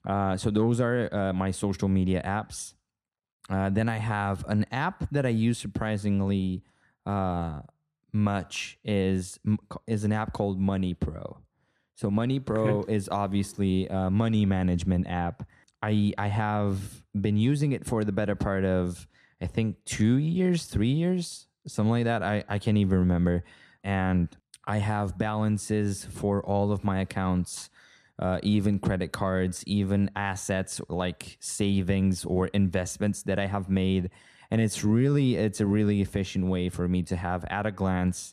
so those are uh, my social media apps. Uh, then I have an app that I use surprisingly uh, much is is an app called Money Pro. So Money Pro is obviously a money management app. I, I have been using it for the better part of, I think, two years, three years, something like that. I, I can't even remember. And I have balances for all of my accounts, uh, even credit cards, even assets like savings or investments that I have made. And it's really, it's a really efficient way for me to have at a glance